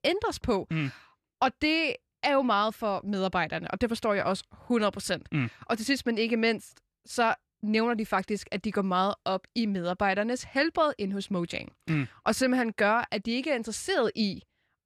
ændres på. Mm. Og det er jo meget for medarbejderne, og det forstår jeg også 100%. Mm. Og til sidst, men ikke mindst, så nævner de faktisk, at de går meget op i medarbejdernes helbred ind hos Mojang. Mm. Og simpelthen gør, at de ikke er interesseret i